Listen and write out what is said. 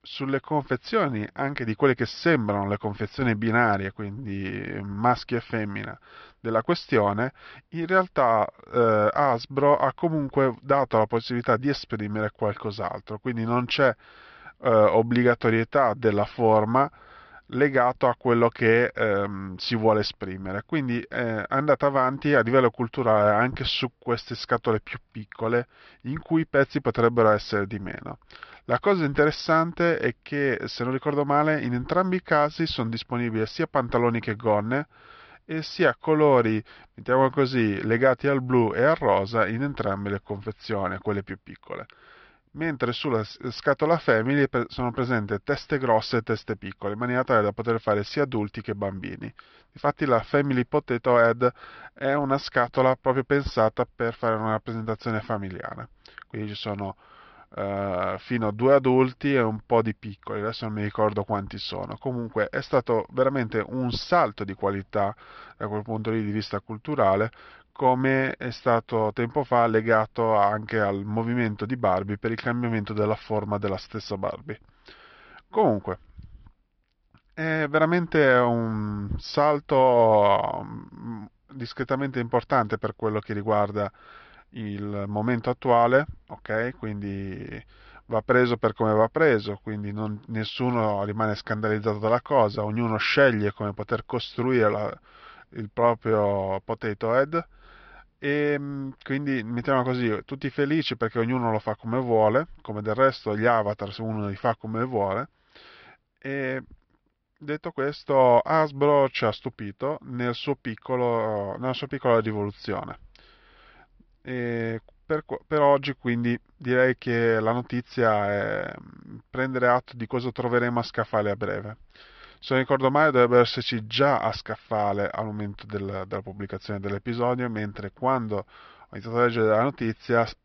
sulle confezioni, anche di quelle che sembrano le confezioni binarie, quindi maschio e femmina della questione, in realtà eh, Asbro ha comunque dato la possibilità di esprimere qualcos'altro, quindi non c'è eh, obbligatorietà della forma Legato a quello che ehm, si vuole esprimere, quindi è eh, andata avanti a livello culturale anche su queste scatole più piccole, in cui i pezzi potrebbero essere di meno. La cosa interessante è che, se non ricordo male, in entrambi i casi sono disponibili sia pantaloni che gonne, e sia colori così, legati al blu e al rosa in entrambe le confezioni, quelle più piccole. Mentre sulla scatola family sono presenti teste grosse e teste piccole in maniera tale da poter fare sia adulti che bambini. Infatti, la Family Potato Head è una scatola proprio pensata per fare una rappresentazione familiare: quindi ci sono uh, fino a due adulti e un po' di piccoli. Adesso non mi ricordo quanti sono. Comunque è stato veramente un salto di qualità da quel punto di vista culturale. Come è stato tempo fa legato anche al movimento di Barbie per il cambiamento della forma della stessa Barbie. Comunque è veramente un salto discretamente importante per quello che riguarda il momento attuale. Ok, quindi va preso per come va preso, quindi non, nessuno rimane scandalizzato dalla cosa. Ognuno sceglie come poter costruire la, il proprio Potato Head. E quindi mettiamo così: tutti felici perché ognuno lo fa come vuole, come del resto gli avatar, se uno li fa come vuole, e detto questo, Hasbro ci ha stupito nella sua piccola nel rivoluzione. E per, per oggi, quindi, direi che la notizia è prendere atto di cosa troveremo a Scafale a breve. Se non ricordo male dovrebbe esserci già a scaffale al momento della, della pubblicazione dell'episodio, mentre quando ho iniziato a leggere la legge notizia